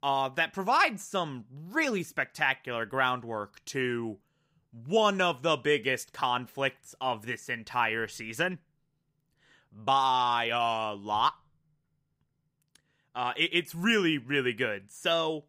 uh, that provides some really spectacular groundwork to one of the biggest conflicts of this entire season by a lot. Uh, it, it's really, really good. So,